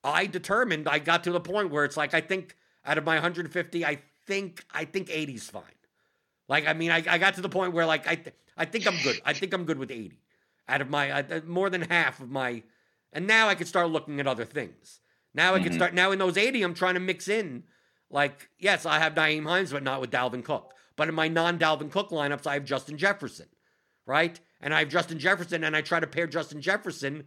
I determined I got to the point where it's like I think out of my 150 I think I think 80's fine like, I mean, I, I got to the point where, like, I, th- I think I'm good. I think I'm good with 80 out of my uh, more than half of my. And now I could start looking at other things. Now mm-hmm. I could start. Now, in those 80, I'm trying to mix in, like, yes, I have Naeem Hines, but not with Dalvin Cook. But in my non Dalvin Cook lineups, I have Justin Jefferson, right? And I have Justin Jefferson, and I try to pair Justin Jefferson